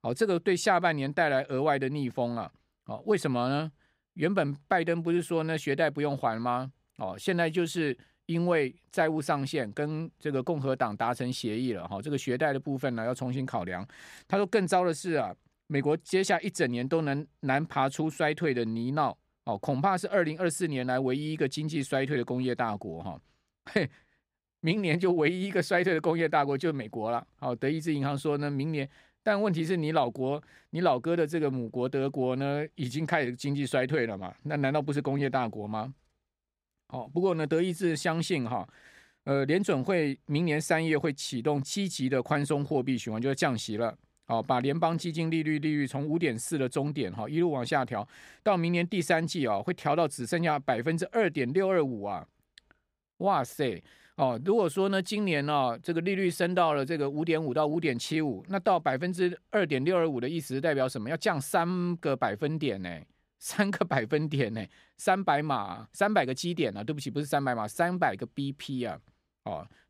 哦，这个对下半年带来额外的逆风啊，哦，为什么呢？原本拜登不是说那学贷不用还吗？哦，现在就是因为债务上限跟这个共和党达成协议了，哈、哦，这个学贷的部分呢，要重新考量。他说，更糟的是啊，美国接下來一整年都能难爬出衰退的泥淖，哦，恐怕是二零二四年来唯一一个经济衰退的工业大国，哈、哦，嘿。明年就唯一一个衰退的工业大国就是美国了。好，德意志银行说呢，明年，但问题是你老国、你老哥的这个母国德国呢，已经开始经济衰退了嘛？那难道不是工业大国吗？好，不过呢，德意志相信哈、哦，呃，联准会明年三月会启动积极的宽松货币循环，就要降息了。好，把联邦基金利率利率从五点四的终点哈，一路往下调，到明年第三季啊、哦，会调到只剩下百分之二点六二五啊。哇塞！哦，如果说呢，今年呢、哦，这个利率升到了这个五点五到五点七五，那到百分之二点六二五的意思代表什么？要降三个百分点呢、欸？三个百分点呢、欸？三百码，三百个基点啊，对不起，不是三百码，三百个 BP 啊！哦